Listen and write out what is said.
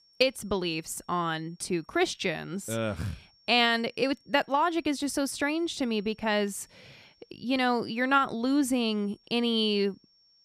its beliefs on to Christians, and it that logic is just so strange to me because, you know, you're not losing any.